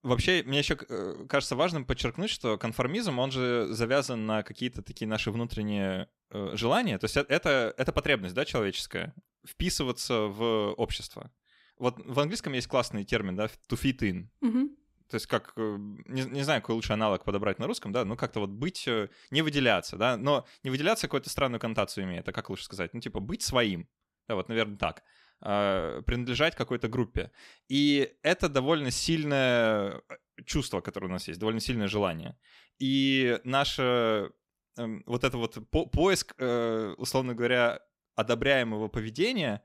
Вообще, мне еще кажется важным подчеркнуть, что конформизм, он же завязан на какие-то такие наши внутренние желания. То есть это, это потребность, да, человеческая. Вписываться в общество. Вот в английском есть классный термин, да, to fit in. Mm-hmm. То есть, как. Не, не знаю, какой лучший аналог подобрать на русском, да, ну как-то вот быть, не выделяться, да. Но не выделяться, а какой-то странную контацию имеет это а как лучше сказать: ну, типа быть своим, да, вот, наверное, так э, принадлежать какой-то группе. И это довольно сильное чувство, которое у нас есть, довольно сильное желание. И наше э, вот это вот по- поиск, э, условно говоря, одобряемого поведения,